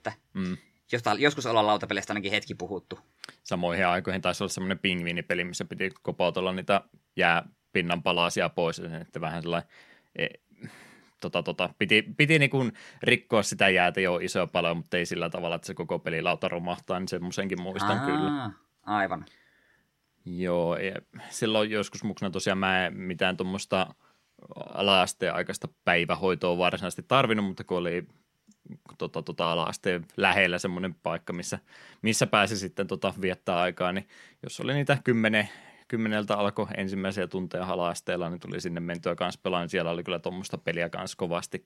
mm joskus ollaan lautapeleistä ainakin hetki puhuttu. Samoihin aikoihin taisi olla semmoinen pingviinipeli, missä piti kopautella niitä jääpinnan palasia pois, että vähän e, tota, tota. piti, piti niin rikkoa sitä jäätä jo isoa palaa, mutta ei sillä tavalla, että se koko peli lauta romahtaa, niin semmoisenkin muistan Aha, kyllä. Aivan. Joo, e, silloin joskus muksena tosiaan mä en mitään tuommoista ala aikaista päivähoitoa varsinaisesti tarvinnut, mutta kun oli totta tota, tota ala lähellä paikka, missä, missä pääsi sitten tota viettää aikaa, niin jos oli niitä 10 kymmene, kymmeneltä alko ensimmäisiä tunteja ala-asteella, niin tuli sinne mentyä kanssa pelaan, siellä oli kyllä tuommoista peliä kanssa